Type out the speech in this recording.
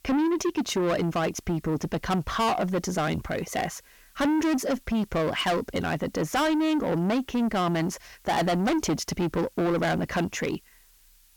Community Couture invites people to become part of the design process. Hundreds of people help in either designing or making garments that are then rented to people all around the country.